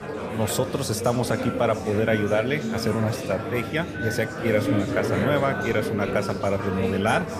Nosotros estamos aquí para poder ayudarle a hacer una estrategia, ya sea que quieras una casa nueva, quieras una casa para remodelar,